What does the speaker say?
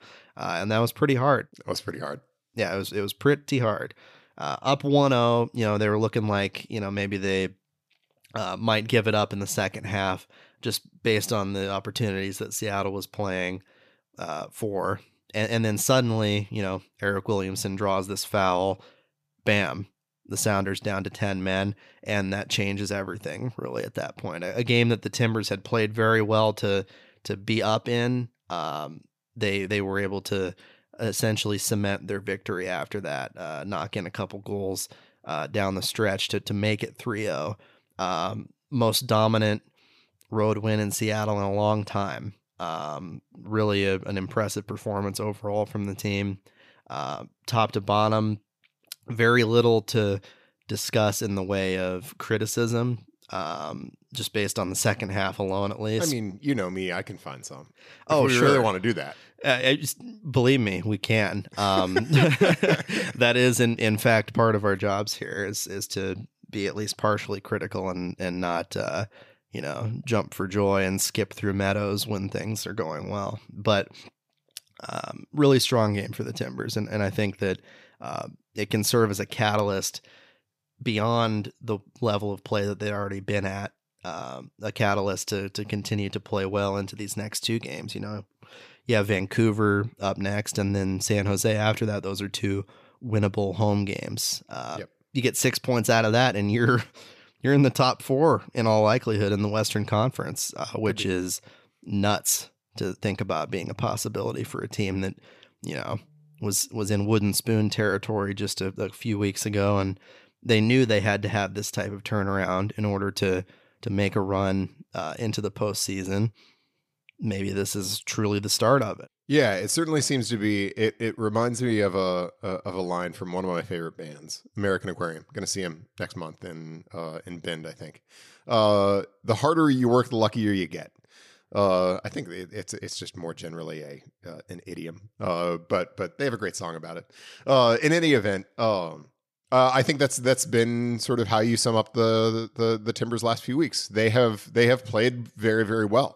Uh, and that was pretty hard. That was pretty hard. Yeah, it was it was pretty hard. Uh up 1-0, you know, they were looking like, you know, maybe they uh, might give it up in the second half just based on the opportunities that Seattle was playing uh for. And and then suddenly, you know, Eric Williamson draws this foul, bam. The Sounders down to 10 men, and that changes everything really at that point. A game that the Timbers had played very well to, to be up in. Um, they they were able to essentially cement their victory after that, uh, knock in a couple goals uh, down the stretch to, to make it 3 0. Um, most dominant road win in Seattle in a long time. Um, really a, an impressive performance overall from the team. Uh, top to bottom. Very little to discuss in the way of criticism, um, just based on the second half alone, at least. I mean, you know me; I can find some. But oh, sure, they really want to do that. Uh, believe me, we can. Um, that is, in in fact, part of our jobs here is is to be at least partially critical and and not uh, you know jump for joy and skip through meadows when things are going well. But um, really strong game for the Timbers, and and I think that. Uh, it can serve as a catalyst beyond the level of play that they've already been at—a uh, catalyst to to continue to play well into these next two games. You know, you have Vancouver up next, and then San Jose after that. Those are two winnable home games. Uh, yep. You get six points out of that, and you're you're in the top four in all likelihood in the Western Conference, uh, which be- is nuts to think about being a possibility for a team that you know. Was, was in Wooden Spoon territory just a, a few weeks ago, and they knew they had to have this type of turnaround in order to to make a run uh, into the postseason. Maybe this is truly the start of it. Yeah, it certainly seems to be. It, it reminds me of a of a line from one of my favorite bands, American Aquarium. I'm gonna see him next month in uh, in Bend, I think. Uh, the harder you work, the luckier you get. Uh, i think it's it's just more generally a uh, an idiom uh but but they have a great song about it uh in any event um uh, i think that's that's been sort of how you sum up the the the timbers last few weeks they have they have played very very well